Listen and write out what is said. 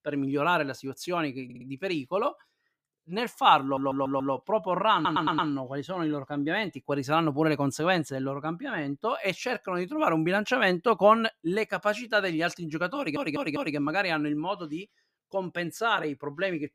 per migliorare la situazione di pericolo. Nel farlo proporranno quali sono i loro cambiamenti, quali saranno pure le conseguenze del loro cambiamento e cercano di trovare un bilanciamento con le capacità degli altri giocatori che magari hanno il modo di compensare i problemi che